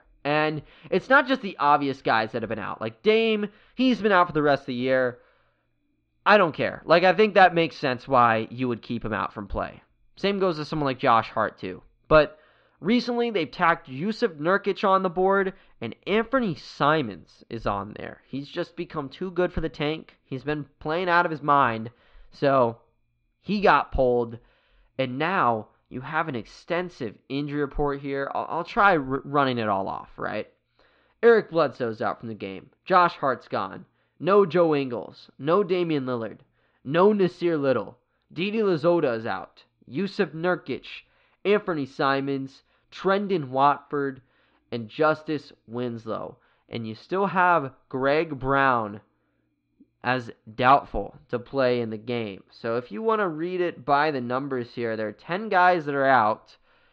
And it's not just the obvious guys that have been out. Like Dame, he's been out for the rest of the year. I don't care. Like, I think that makes sense why you would keep him out from play. Same goes to someone like Josh Hart, too. But recently, they've tacked Yusuf Nurkic on the board, and Anthony Simons is on there. He's just become too good for the tank. He's been playing out of his mind. So he got pulled, and now. You have an extensive injury report here. I'll, I'll try r- running it all off. Right, Eric Bledsoe's out from the game. Josh Hart's gone. No Joe Ingles. No Damian Lillard. No Nasir Little. Didi Lizoda is out. Yusuf Nurkic, Anthony Simons, Trendon Watford, and Justice Winslow. And you still have Greg Brown. As doubtful to play in the game. So, if you want to read it by the numbers here, there are 10 guys that are out,